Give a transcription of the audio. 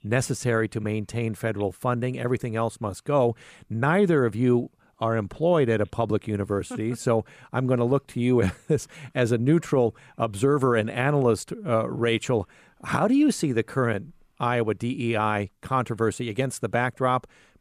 necessary to maintain federal funding. Everything else must go. Neither of you. Are employed at a public university. so I'm going to look to you as, as a neutral observer and analyst, uh, Rachel. How do you see the current Iowa DEI controversy against the backdrop,